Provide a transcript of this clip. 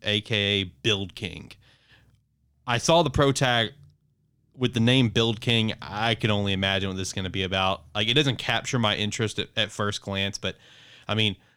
aka Build King. I saw the pro tag. With the name Build King, I can only imagine what this is going to be about. Like it doesn't capture my interest at, at first glance, but I mean,